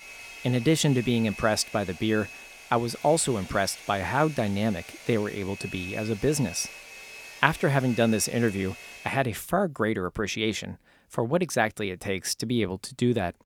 In addition to being impressed by the beer, I was also impressed by how dynamic they were able to be as a business. After having done this interview, I had a far greater appreciation for what exactly it takes to be able to do that.